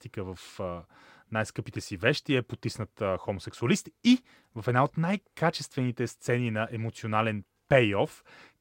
в най-скъпите си вещи, е потиснат хомосексуалист и в една от най-качествените сцени на емоционален пей